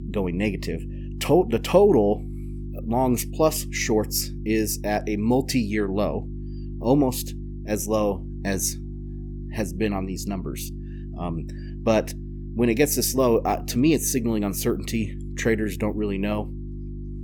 going negative. To- the total longs plus shorts is at a multi-year low almost as low as has been on these numbers um, but when it gets this low uh, to me it's signaling uncertainty traders don't really know